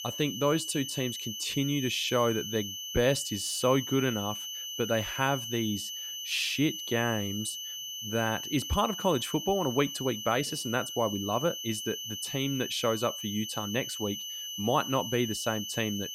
I think those two teams continue to show that their best is so good enough, but they have these shit games that is part of college football on a week-to-week basis, and that's why we love it, is that the team that shows up for Utah next week might not be the same team that,